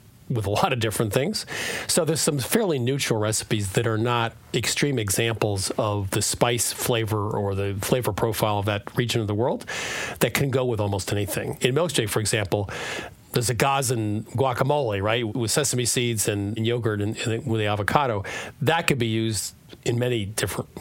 with a lot of different things. So there's some fairly neutral recipes that are not. Extreme examples of the spice flavor or the flavor profile of that region of the world that can go with almost anything. In Milkshake, for example, there's a Gazan guacamole, right, with sesame seeds and yogurt and, and with the avocado. That could be used in many different